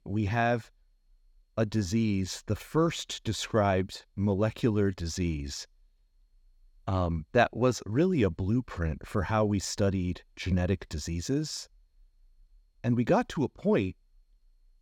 We have a disease, the first described molecular disease um, that was really a blueprint for how we studied genetic diseases. And we got to a point